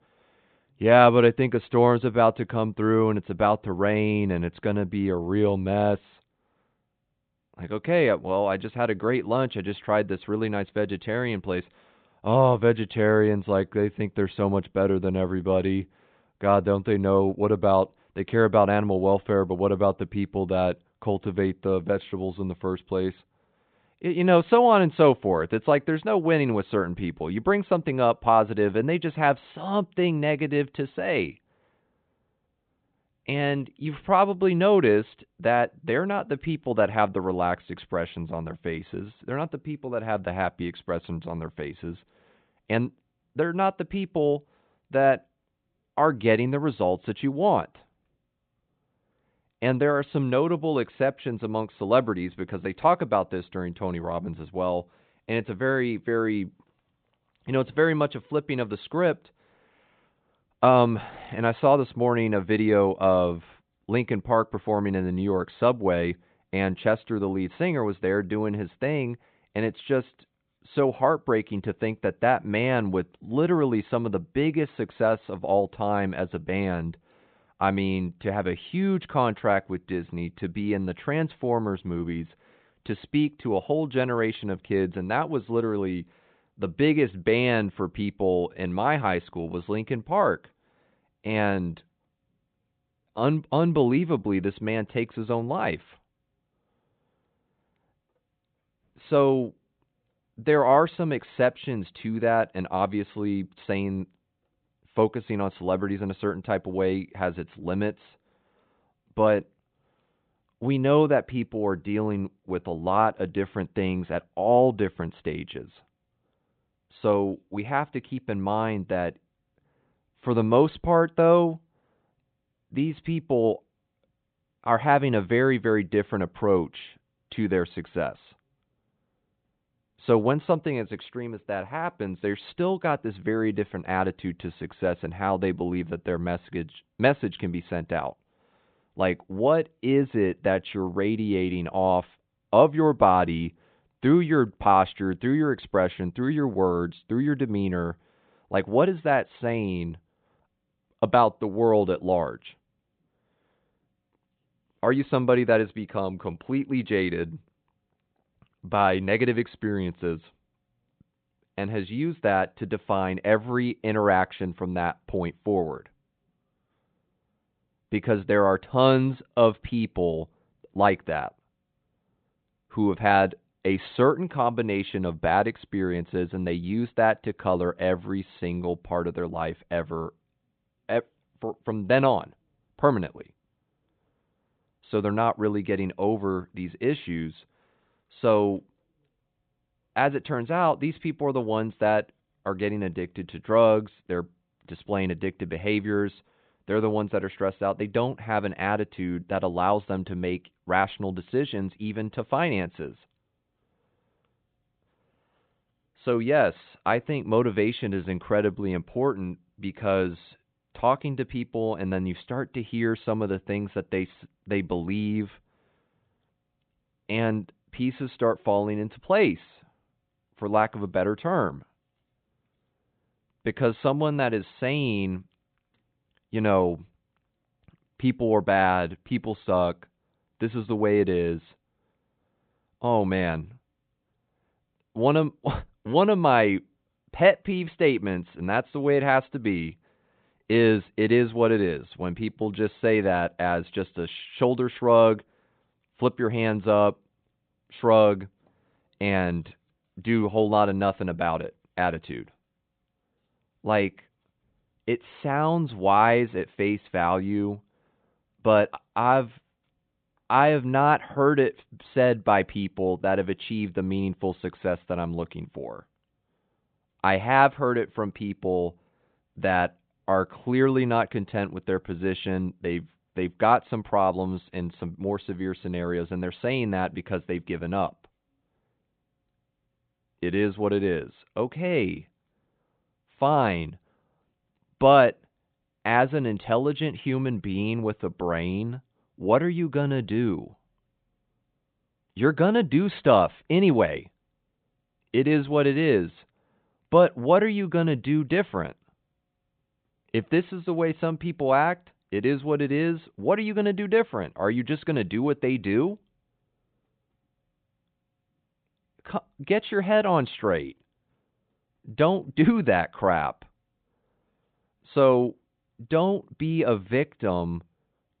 Yeah, but I think a storm's about to come through and it's about to rain and it's gonna be a real mess. Like, okay, well, I just had a great lunch. I just tried this really nice vegetarian place. Oh, vegetarians, like, they think they're so much better than everybody. God, don't they know? What about they care about animal welfare, but what about the people that cultivate the vegetables in the first place? You know, so on and so forth. It's like there's no winning with certain people. You bring something up positive, and they just have something negative to say. And you've probably noticed that they're not the people that have the relaxed expressions on their faces. They're not the people that have the happy expressions on their faces. And they're not the people that are getting the results that you want and there are some notable exceptions amongst celebrities because they talk about this during tony robbins as well and it's a very very you know it's very much a flipping of the script um, and i saw this morning a video of lincoln park performing in the new york subway and chester the lead singer was there doing his thing and it's just so heartbreaking to think that that man with literally some of the biggest success of all time as a band i mean to have a huge contract with disney to be in the transformers movies to speak to a whole generation of kids and that was literally the biggest band for people in my high school was lincoln park and un- unbelievably this man takes his own life so there are some exceptions to that and obviously saying Focusing on celebrities in a certain type of way has its limits. But we know that people are dealing with a lot of different things at all different stages. So we have to keep in mind that, for the most part, though, these people are having a very, very different approach to their success. So when something as extreme as that happens, they've still got this very different attitude to success and how they believe that their message message can be sent out. Like, what is it that you're radiating off of your body, through your posture, through your expression, through your words, through your demeanor? Like what is that saying about the world at large? Are you somebody that has become completely jaded? By negative experiences, and has used that to define every interaction from that point forward. Because there are tons of people like that who have had a certain combination of bad experiences, and they use that to color every single part of their life ever, ever from then on, permanently. So they're not really getting over these issues. So, as it turns out, these people are the ones that are getting addicted to drugs. They're displaying addictive behaviors. They're the ones that are stressed out. They don't have an attitude that allows them to make rational decisions, even to finances. So, yes, I think motivation is incredibly important because talking to people, and then you start to hear some of the things that they they believe, and pieces start falling into place for lack of a better term because someone that is saying you know people are bad people suck this is the way it is oh man one of one of my pet peeve statements and that's the way it has to be is it is what it is when people just say that as just a shoulder shrug flip your hands up shrug and do a whole lot of nothing about it attitude like it sounds wise at face value but I've I have not heard it said by people that have achieved the meaningful success that I'm looking for I have heard it from people that are clearly not content with their position they've They've got some problems in some more severe scenarios, and they're saying that because they've given up. It is what it is. Okay. Fine. But as an intelligent human being with a brain, what are you going to do? You're going to do stuff anyway. It is what it is. But what are you going to do different? If this is the way some people act, it is what it is. What are you going to do different? Are you just going to do what they do? Get your head on straight. Don't do that crap. So don't be a victim